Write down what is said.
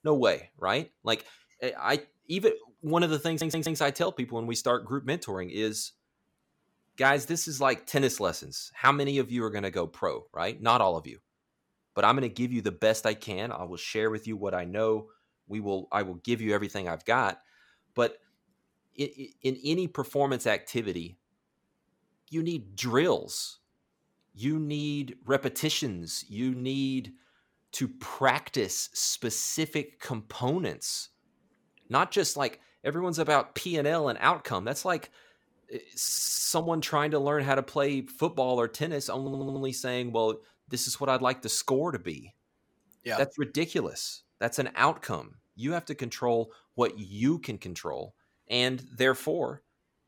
no way. Right. Like, I even one of the things I tell people when we start group mentoring is guys, this is like tennis lessons. How many of you are going to go pro? Right. Not all of you, but I'm going to give you the best I can. I will share with you what I know. We will, I will give you everything I've got. But in, in any performance activity, you need drills. You need repetitions. you need to practice specific components. not just like everyone's about P l and outcome. That's like someone trying to learn how to play football or tennis only saying, well, this is what I'd like the score to be. Yeah, that's ridiculous. That's an outcome. You have to control what you can control and therefore,